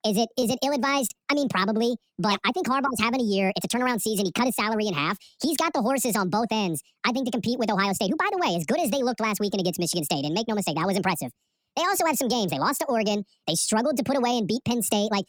is it is it ill-advised? I mean, probably. But yeah. I think Harbaugh having a year. It's a turnaround season. He cut his salary in half. He's got the horses on both ends. I think to compete with Ohio State, who, by the way, as good as they looked last weekend against Michigan State, and make no mistake, that was impressive. They also have some games. They lost to Oregon. They struggled to put away and beat Penn State. Like